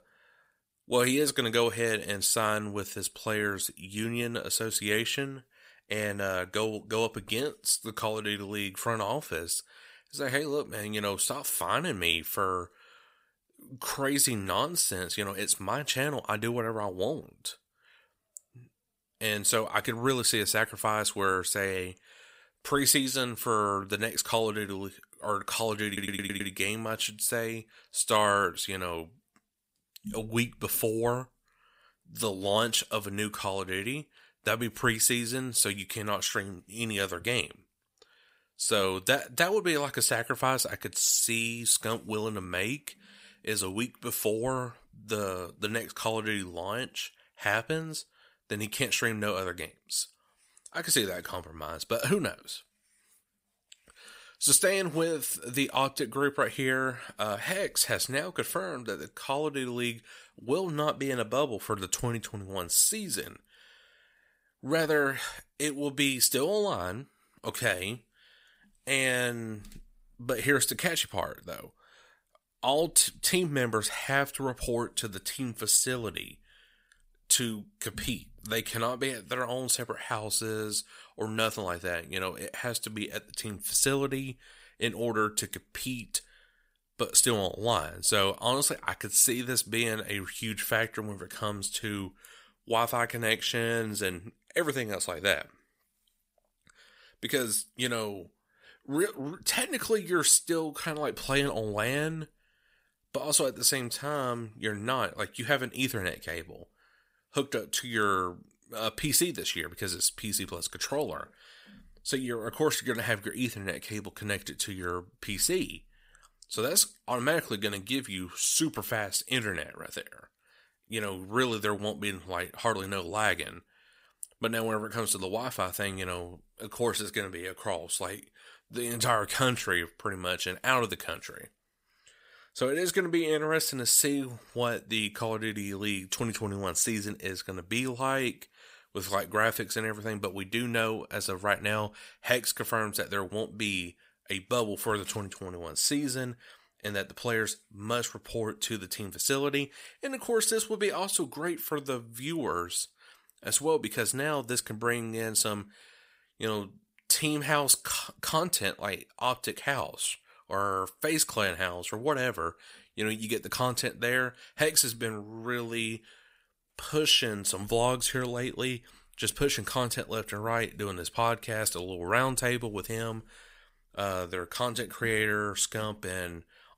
well he is gonna go ahead and sign with his Players Union Association and uh, go go up against the Call of Duty League front office and say, hey look man, you know, stop fining me for crazy nonsense. You know, it's my channel. I do whatever I want. And so I could really see a sacrifice where say preseason for the next Call of Duty or Call of Duty game I should say starts, you know, a week before the launch of a new Call of Duty. That'd be preseason, so you cannot stream any other game. So that that would be like a sacrifice I could see Skump willing to make is a week before the the next Call of Duty launch happens. Then he can't stream no other games. I can see that compromise, but who knows? So staying with the Optic group right here, uh, Hex has now confirmed that the Call of Duty League will not be in a bubble for the 2021 season. Rather, it will be still online. Okay. And but here's the catchy part though. All t- team members have to report to the team facility. To compete, they cannot be at their own separate houses or nothing like that. You know, it has to be at the team facility in order to compete, but still online. So, honestly, I could see this being a huge factor when it comes to Wi Fi connections and everything else like that. Because, you know, re- re- technically you're still kind of like playing on LAN, but also at the same time, you're not like you have an Ethernet cable hooked up to your uh, pc this year because it's pc plus controller so you're of course you're going to have your ethernet cable connected to your pc so that's automatically going to give you super fast internet right there you know really there won't be like hardly no lagging but now whenever it comes to the wi-fi thing you know of course it's going to be across like the entire country pretty much and out of the country so it is going to be interesting to see what the Call of Duty League 2021 season is going to be like with like graphics and everything but we do know as of right now Hex confirms that there won't be a bubble for the 2021 season and that the players must report to the team facility and of course this will be also great for the viewers as well because now this can bring in some you know team house co- content like optic house or face clan house or whatever you know you get the content there hex has been really pushing some vlogs here lately just pushing content left and right doing this podcast a little round table with him uh, their content creator Scump and